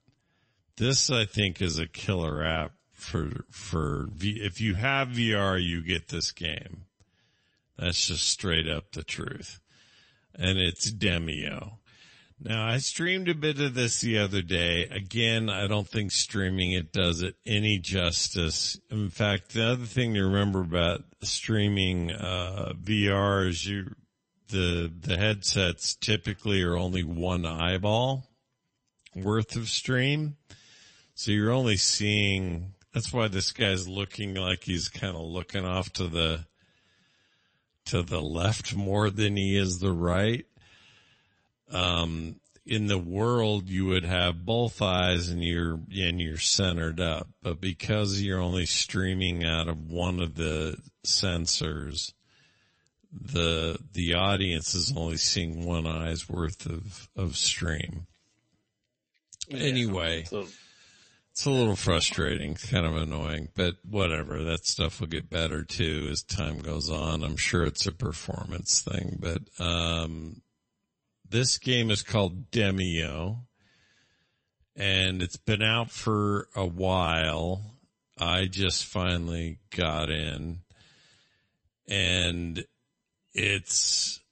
This I think is a killer app for for v- if you have VR, you get this game. That's just straight up the truth. And it's Demio. Now I streamed a bit of this the other day. Again, I don't think streaming it does it any justice. In fact, the other thing to remember about streaming uh, VR is you the the headsets typically are only one eyeball worth of stream. So you're only seeing. That's why this guy's looking like he's kind of looking off to the to the left more than he is the right. Um, in the world, you would have both eyes and you're and you're centered up. But because you're only streaming out of one of the sensors, the the audience is only seeing one eyes worth of of stream. Anyway, yeah, it's, a, it's a little frustrating. It's kind of annoying, but whatever. That stuff will get better too as time goes on. I'm sure it's a performance thing. But um, this game is called Demio, and it's been out for a while. I just finally got in and it's